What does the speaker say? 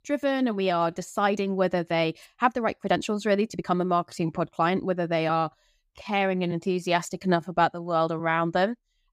driven and we are deciding whether they have the right credentials really to become a marketing pod client, whether they are caring and enthusiastic enough about the world around them.